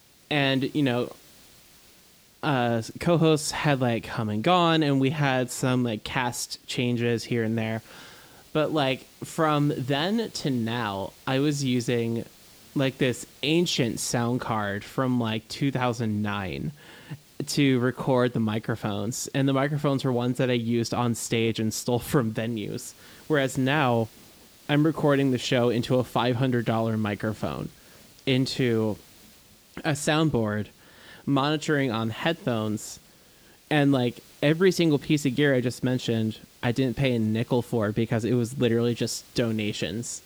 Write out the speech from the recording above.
and you know uh co-hosts had like come and gone and we had some like cast changes here and there but like from then to now i was using like this ancient sound card from like 2009 to record the microphones, and the microphones were ones that I used on stage and stole from venues. Whereas now I'm recording the show into a $500 microphone, into a soundboard, monitoring on headphones, and like every single piece of gear I just mentioned, I didn't pay a nickel for it because it was literally just donations